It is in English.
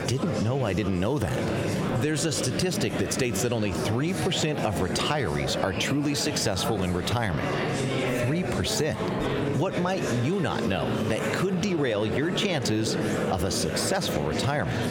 didn't know I didn't know that. There's a statistic that states that only 3% of retirees are truly successful in retirement. 3%. What might you not know that could derail your chances of a successful retirement?